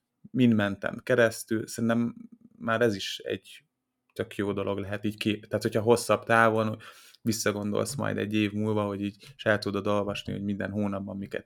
mind mentem keresztül, szerintem már ez is egy tök jó dolog lehet így ki, ké... tehát hogyha hosszabb távon, visszagondolsz majd egy év múlva, hogy így el tudod olvasni, hogy minden hónapban